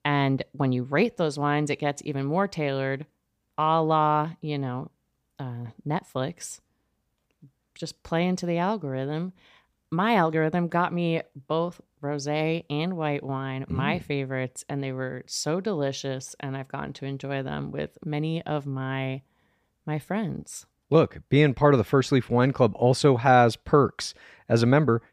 And when you rate those wines, it gets even more tailored, a la, you know, uh, Netflix. Just play into the algorithm. My algorithm got me both. Rose and white wine, my mm. favorites, and they were so delicious. And I've gotten to enjoy them with many of my, my friends. Look, being part of the First Leaf Wine Club also has perks. As a member,